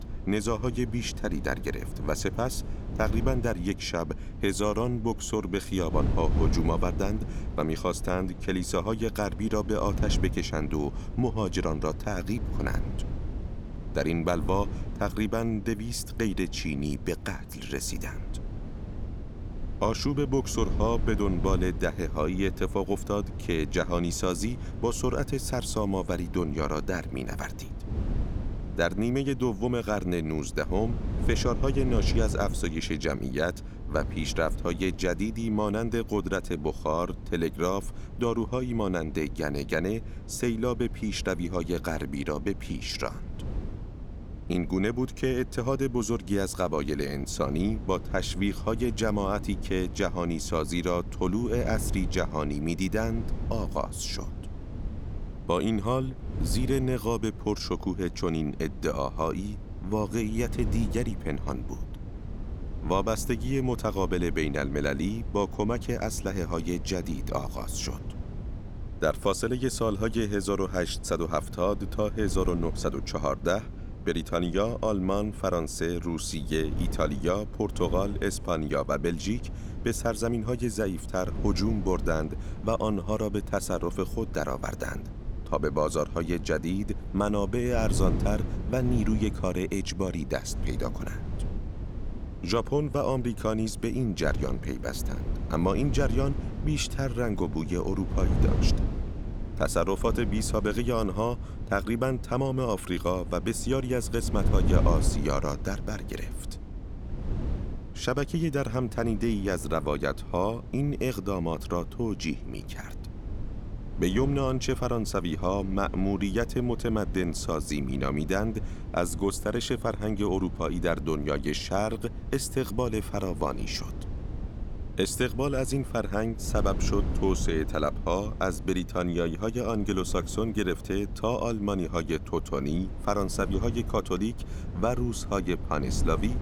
نزاهای بیشتری در گرفت و سپس تقریبا در یک شب هزاران بکسر به خیابان ها هجوم آوردند و میخواستند کلیساهای غربی را به آتش بکشند و مهاجران را تعقیب کنند. در این بلوا تقریبا دویست غیر چینی به قتل رسیدند. آشوب بکسورها به دنبال دهه اتفاق افتاد که جهانی سازی با سرعت سرساماوری دنیا را در مینوردید. در نیمه دوم قرن نوزدهم فشارهای ناشی از افزایش جمعیت و پیشرفتهای جدیدی مانند قدرت بخار، تلگراف، داروهایی مانند گنه, گنه، سیلاب پیشرویهای غربی را به پیش راند. این گونه بود که اتحاد بزرگی از قبایل انسانی با تشویق های جماعتی که جهانی سازی را طلوع اصری جهانی می دیدند آغاز شد. با این حال زیر نقاب پرشکوه چنین ادعاهایی واقعیت دیگری پنهان بود. وابستگی متقابل بین المللی با کمک اسلحه های جدید آغاز شد. در فاصله سالهای 1870 تا 1914 بریتانیا، آلمان، فرانسه، روسیه، ایتالیا، پرتغال، اسپانیا و بلژیک به سرزمینهای های ضعیفتر هجوم بردند و آنها را به تصرف خود درآوردند تا به بازارهای جدید منابع ارزانتر و نیروی کار اجباری دست پیدا کنند. ژاپن و آمریکا نیز به این جریان پیوستند اما این جریان بیشتر رنگ و بوی اروپایی داشت تصرفات بی سابقه آنها تقریبا تمام آفریقا و بسیاری از قسمتهای آسیا را در بر گرفت. شبکه در هم تنیده ای از روایتها این اقدامات را توجیه می کرد. به یمن آنچه فرانسوی ها معموریت متمدن سازی می نامیدند، از گسترش فرهنگ اروپایی در دنیای شرق استقبال فراوانی شد. استقبال از این فرهنگ سبب شد توسعه طلبها از بریتانیایی های آنگلو ساکسون گرفته تا آلمانی های توتونی، فرانسوی های کاتولیک و روس های پانسلاوی